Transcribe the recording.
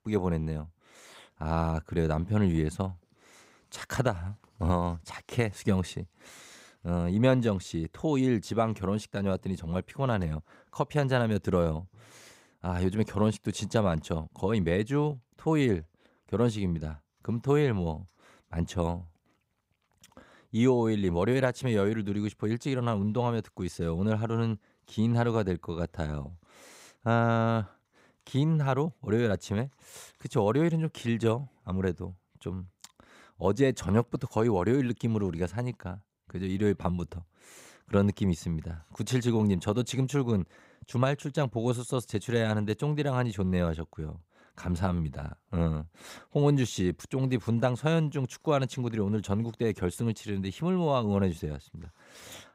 보냈네요. 아, 그래요. 남편을 위해서. 착하다. 어, 착해, 수경 씨. 어, 이면정 씨, 토일 지방 결혼식 다녀왔더니 정말 피곤하네요. 커피 한잔하며 들어요. 아, 요즘에 결혼식도 진짜 많죠. 거의 매주 토일 결혼식입니다. 금 토일 뭐 많죠. 이오일님 월요일 아침에 여유를 누리고 싶어 일찍 일어나 운동하며 듣고 있어요. 오늘 하루는 긴 하루가 될것 같아요. 아, 긴 하루? 월요일 아침에? 그렇 월요일은 좀 길죠. 아무래도 좀 어제 저녁부터 거의 월요일 느낌으로 우리가 사니까. 그죠? 일요일 밤부터 그런 느낌이 있습니다. 9770님, 저도 지금 출근 주말 출장 보고서 써서 제출해야 하는데 쫑디랑하니 좋네요 하셨고요. 감사합니다. 응. 홍원주 씨, 부종디, 분당 서현중 축구하는 친구들이 오늘 전국대 결승을 치르는데 힘을 모아 응원해 주세요. 아,